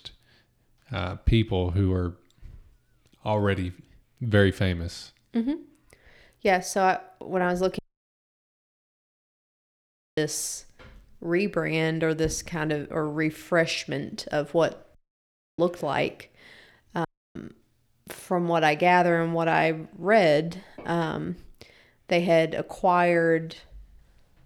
uh, people who are already very famous mm-hmm. yeah so I, when i was looking this Rebrand or this kind of or refreshment of what looked like, um, from what I gather and what I read, um, they had acquired